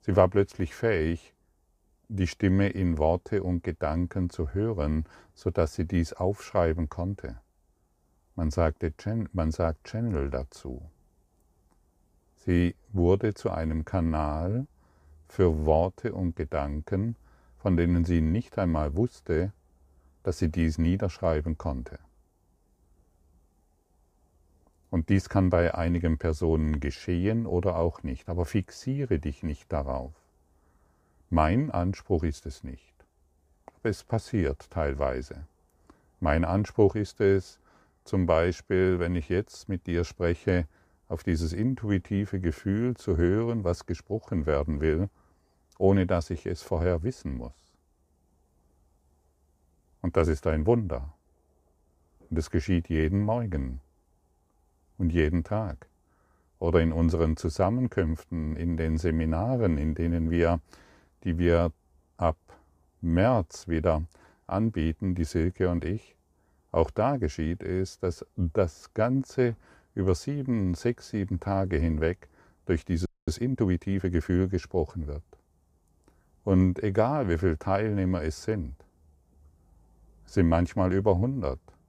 sie war plötzlich fähig, die Stimme in Worte und Gedanken zu hören, so dass sie dies aufschreiben konnte. Man, sagte Gen- man sagt Channel dazu. Sie wurde zu einem Kanal, für Worte und Gedanken, von denen sie nicht einmal wusste, dass sie dies niederschreiben konnte. Und dies kann bei einigen Personen geschehen oder auch nicht, aber fixiere dich nicht darauf. Mein Anspruch ist es nicht. Aber es passiert teilweise. Mein Anspruch ist es, zum Beispiel, wenn ich jetzt mit dir spreche, auf dieses intuitive Gefühl zu hören, was gesprochen werden will, ohne dass ich es vorher wissen muss. Und das ist ein Wunder. Und es geschieht jeden Morgen und jeden Tag. Oder in unseren Zusammenkünften, in den Seminaren, in denen wir, die wir ab März wieder anbieten, die Silke und ich, auch da geschieht es, dass das Ganze über sieben, sechs, sieben Tage hinweg durch dieses intuitive Gefühl gesprochen wird. Und egal, wie viele Teilnehmer es sind, sind manchmal über 100.